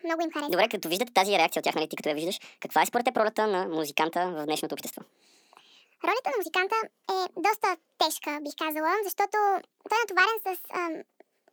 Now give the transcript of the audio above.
Много им харесва. Добре, като виждате тази реакция от тях, нали, ти като я виждаш, каква е според теб ролята на музиканта в днешното общество? Ролята на музиканта е доста тежка, бих казала, защото той е натоварен с.